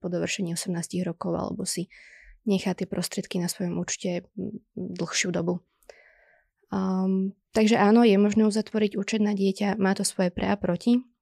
po dovršení 18 rokov, alebo si nechá tie prostriedky na svojom účte dlhšiu dobu. Um, takže áno, je možné uzatvoriť účet na dieťa, má to svoje pre a proti.